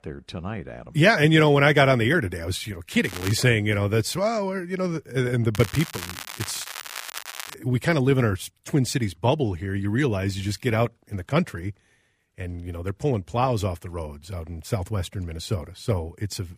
there tonight, Adam. Yeah, and you know, when I got on the air today, I was, you know, kiddingly saying, you know, that's, well, we're, you know, the, and the but people, it's, we kind of live in our Twin Cities bubble here. You realize you just get out in the country. And you know they're pulling plows off the roads out in southwestern Minnesota. So it's a,